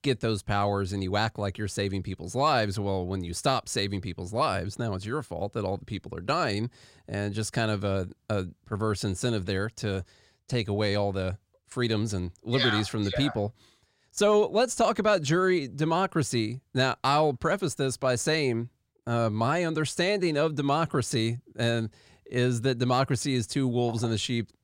get those powers and you act like you're saving people's lives well when you stop saving people's lives now it's your fault that all the people are dying and just kind of a, a perverse incentive there to take away all the freedoms and liberties yeah, from the yeah. people so let's talk about jury democracy. Now, I'll preface this by saying uh, my understanding of democracy and is that democracy is two wolves and a sheep